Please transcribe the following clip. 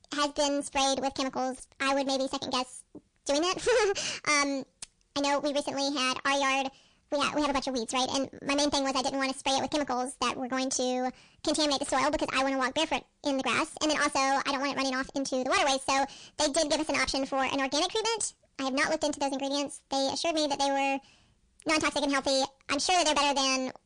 has been sprayed with chemicals, I would maybe second guess doing that. um, I know we recently had our yard we have we have a bunch of weeds, right? And my main thing was I didn't want to spray it with chemicals that were going to contaminate the soil because I want to walk barefoot in the grass and then also I don't want it running off into the waterways. So they did give us an option for an organic treatment. I have not looked into those ingredients. They assured me that they were non-toxic and healthy. I'm sure that they're better than